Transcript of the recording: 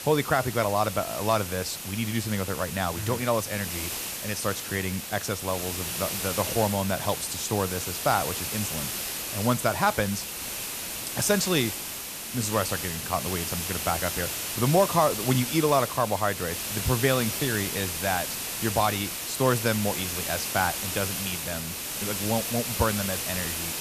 "Holy crap, we have got a lot of a lot of this. We need to do something with it right now. We mm-hmm. don't need all this energy." And it starts creating excess levels of the, the the hormone that helps to store this as fat, which is insulin. And once that happens, essentially. This is where I start getting caught in the weeds, so I'm just going to back up here. The more car, when you eat a lot of carbohydrates, the prevailing theory is that your body stores them more easily as fat and doesn't need them, like won't won't burn them as energy